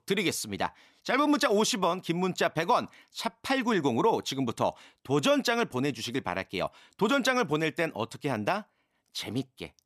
짧은 문자 50원, 긴 문자 100원, 샵8910으로 지금부터 도전장을 보내주시길 바랄게요. 도전장을 보낼 땐 어떻게 한다? 재밌게.